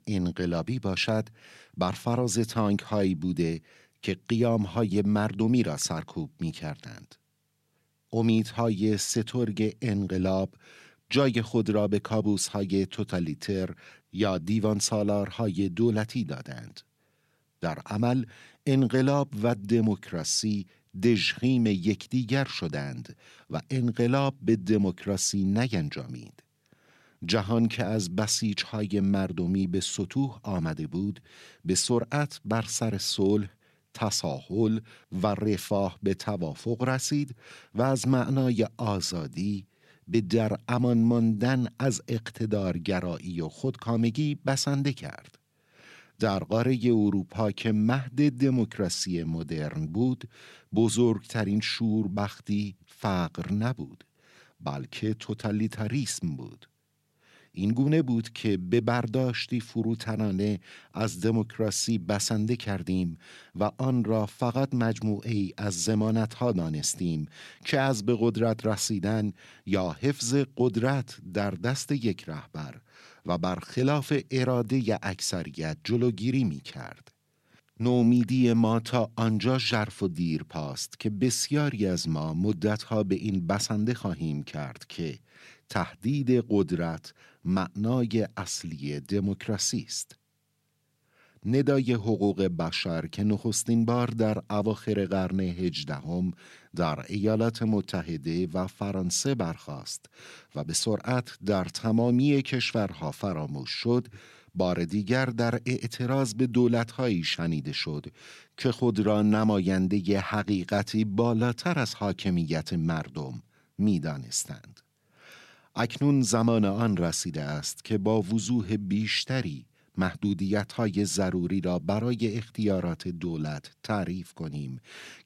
انقلابی باشد بر فراز تانک هایی بوده که قیام های مردمی را سرکوب می کردند. امیدهای سترگ انقلاب جای خود را به کابوس های توتالیتر یا دیوان سالار های دولتی دادند. در عمل انقلاب و دموکراسی دژخیم یکدیگر شدند و انقلاب به دموکراسی نینجامید. جهان که از بسیج های مردمی به سطوح آمده بود به سرعت بر سر صلح تصاحل و رفاه به توافق رسید و از معنای آزادی به در امان ماندن از اقتدارگرایی و خودکامگی بسنده کرد. در قاره اروپا که مهد دموکراسی مدرن بود، بزرگترین شور شوربختی فقر نبود، بلکه توتالیتاریسم بود. این گونه بود که به برداشتی فروترانه از دموکراسی بسنده کردیم و آن را فقط مجموعه ای از زمانتها دانستیم که از به قدرت رسیدن یا حفظ قدرت در دست یک رهبر و برخلاف اراده ی اکثریت جلوگیری می کرد. نومیدی ما تا آنجا ژرف و دیر پاست که بسیاری از ما مدتها به این بسنده خواهیم کرد که تحدید قدرت معنای اصلی دموکراسی است. ندای حقوق بشر که نخستین بار در اواخر قرن هجدهم در ایالات متحده و فرانسه برخاست و به سرعت در تمامی کشورها فراموش شد، بار دیگر در اعتراض به دولتهایی شنیده شد که خود را نماینده ی حقیقتی بالاتر از حاکمیت مردم میدانستند. اکنون زمان آن رسیده است که با وضوح بیشتری محدودیت های ضروری را برای اختیارات دولت تعریف کنیم